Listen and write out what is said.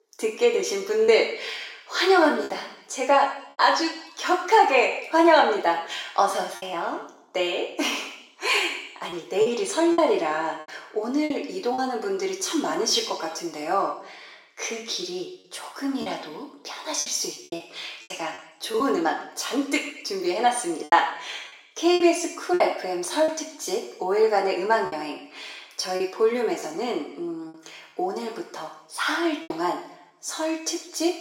듣게 되신 분들 환영합니다. 제가 아주 격하게 환영합니다. 어서 오세요. 네. 아니 내일이 설날이라 오늘 이동하는 분들이 참 많으실 것 같은데요. 그 길이 조금이라도 편하실 수 있게 제가 좋은 음악 잔뜩 준비해놨습니다. KBS 쿨 FM 설 특집 5일간의 음악여행 저희 볼륨에서는 음 오늘부터 사흘 동안 설 특집